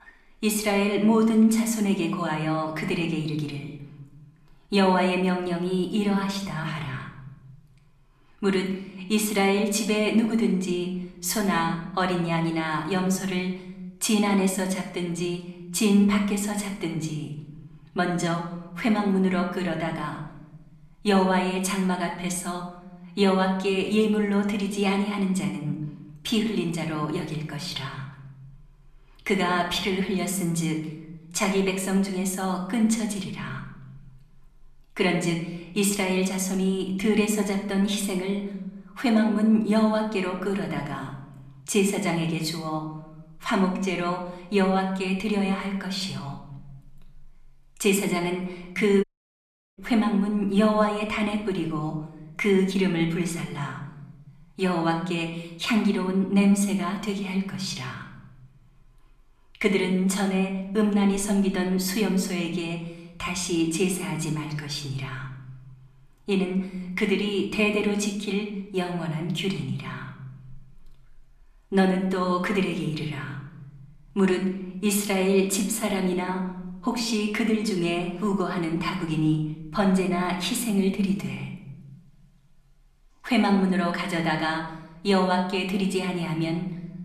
이스라엘 모든 자손에게 고하여 그들에게 이르기를 여호와의 명령이 이러하시다 하라 무릇 이스라엘 집에 누구든지 소나 어린 양이나 염소를 진 안에서 잡든지 진 밖에서 잡든지 먼저 회막문으로 끌어다가 여호와의 장막 앞에서 여와께 예물로 드리지 아니 하는 자는 피 흘린 자로 여길 것이라. 그가 피를 흘렸은 즉 자기 백성 중에서 끊쳐지리라. 그런 즉 이스라엘 자손이 들에서 잡던 희생을 회막문 여와께로 끌어다가 제사장에게 주어 화목제로 여와께 드려야 할 것이요. 제사장은 그 회막문 여와의 단에 뿌리고 그 기름을 불살라 여호와께 향기로운 냄새가 되게 할 것이라 그들은 전에 음란히 섬기던 수염소에게 다시 제사하지 말 것이니라 이는 그들이 대대로 지킬 영원한 규례니라 너는 또 그들에게 이르라 무릇 이스라엘 집사람이나 혹시 그들 중에 우거하는 타국인이 번제나 희생을 들이되 회막문으로 가져다가 여호와께 드리지 아니하면